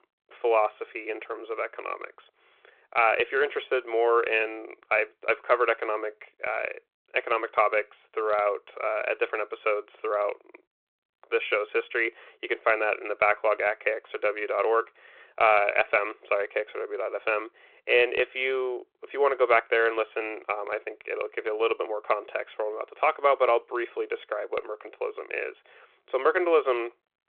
philosophy in terms of economics. Uh, if you're interested more in I've I've covered economic uh, economic topics throughout uh, at different episodes throughout this show's history, you can find that in the backlog at kxrw.org uh fm sorry kxrw.fm and if you if you want to go back there and listen um, I think it'll give you a little bit more context for what I'm about to talk about but I'll briefly describe what mercantilism is. So mercantilism